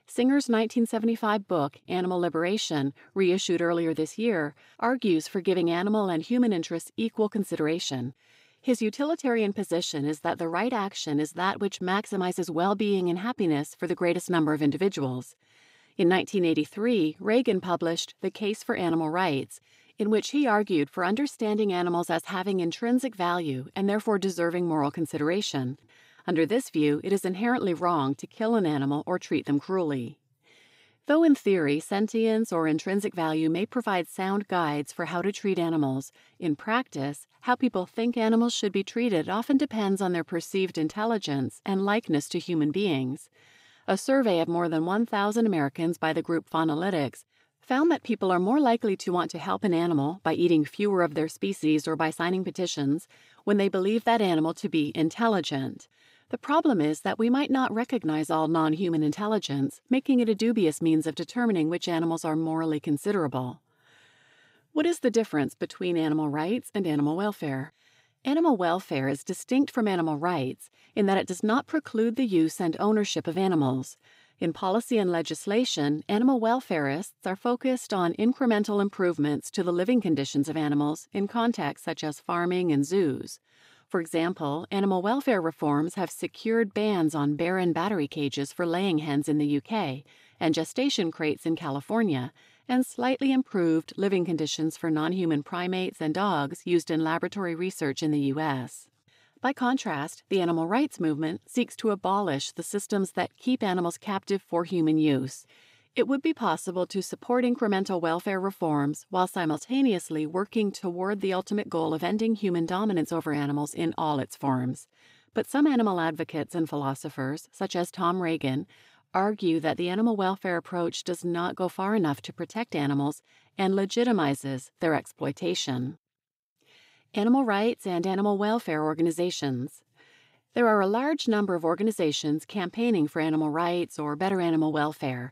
1975 book, Animal Liberation, reissued earlier this year, argues for giving animal and human interests equal consideration. His utilitarian position is that the right action is that which maximizes well being and happiness for the greatest number of individuals. In 1983, Reagan published The Case for Animal Rights. In which he argued for understanding animals as having intrinsic value and therefore deserving moral consideration. Under this view, it is inherently wrong to kill an animal or treat them cruelly. Though in theory, sentience or intrinsic value may provide sound guides for how to treat animals, in practice, how people think animals should be treated often depends on their perceived intelligence and likeness to human beings. A survey of more than 1,000 Americans by the group Phonolytics. Found that people are more likely to want to help an animal by eating fewer of their species or by signing petitions when they believe that animal to be intelligent. The problem is that we might not recognize all non human intelligence, making it a dubious means of determining which animals are morally considerable. What is the difference between animal rights and animal welfare? Animal welfare is distinct from animal rights in that it does not preclude the use and ownership of animals. In policy and legislation, animal welfareists are focused on incremental improvements to the living conditions of animals in contexts such as farming and zoos. For example, animal welfare reforms have secured bans on barren battery cages for laying hens in the UK and gestation crates in California, and slightly improved living conditions for non-human primates and dogs used in laboratory research in the U.S. By contrast, the animal rights movement seeks to abolish the systems that keep animals captive for human use. It would be possible to support incremental welfare reforms while simultaneously working toward the ultimate goal of ending human dominance over animals in all its forms. But some animal advocates and philosophers, such as Tom Reagan, argue that the animal welfare approach does not go far enough to protect animals and legitimizes their exploitation. Animal rights and animal welfare organizations. There are a large number of organizations campaigning for animal rights or better animal welfare.